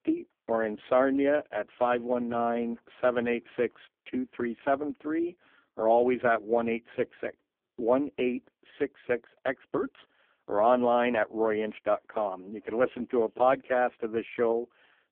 2450 or in Sarnia at 519 786 2373 or always at 1866 experts. Or online at RoyInch.com. You can listen to a podcast of this show